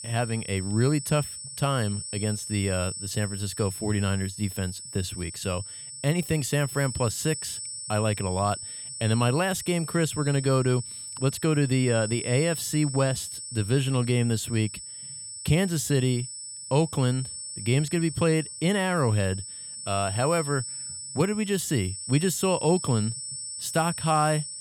having a really tough time against the, uh, the San Francisco 49ers defense this week. So anything San Fran plus six. I like it a lot, and then my last game, Chris. We're going to go to let's go to the uh, the AFC West divisional game this week. Kansas City, Oakland. The game's going to be played in Arrowhead. Uh, however, what did we just see? We just saw Oakland stock high,